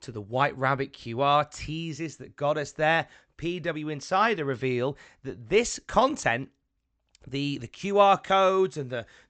to the White Rabbit QR teases that got us there. PW Insider reveal that this content, the the QR codes and the,